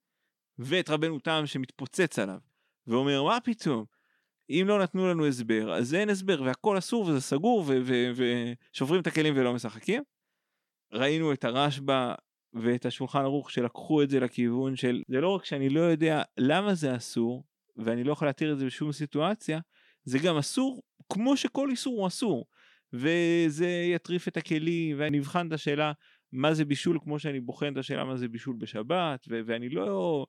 ואת רבנו תם שמתפוצץ עליו ואומר מה פתאום אם לא נתנו לנו הסבר אז זה אין הסבר והכל אסור וזה סגור ושוברים ו- ו- את הכלים ולא משחקים. ראינו את הרשב"א ואת השולחן ערוך שלקחו את זה לכיוון של זה לא רק שאני לא יודע למה זה אסור ואני לא יכול להתיר את זה בשום סיטואציה. זה גם אסור כמו שכל איסור הוא אסור וזה יטריף את הכלים אבחן את השאלה מה זה בישול כמו שאני בוחן את השאלה מה זה בישול בשבת ו- ואני לא